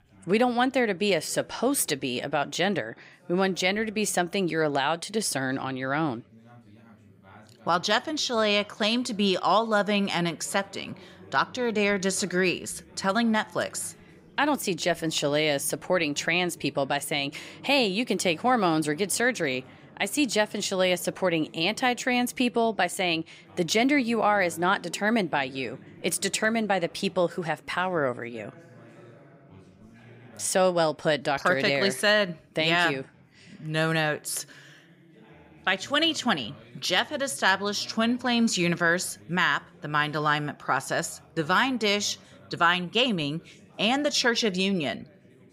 We don't want there to be a supposed to be about gender. We want gender to be something you're allowed to discern on your own. While Jeff and Shalaya claim to be all loving and accepting, Dr. Adair disagrees, telling Netflix, I don't see Jeff and Shalaya supporting trans people by saying, hey, you can take hormones or get surgery. I see Jeff and Shalea supporting anti-trans people by saying the gender you are is not determined by you; it's determined by the people who have power over you. So well put, Doctor. Perfectly Adair. said. Thank yeah. you. No notes. By 2020, Jeff had established Twin Flames Universe, Map the Mind Alignment Process, Divine Dish, Divine Gaming, and the Church of Union.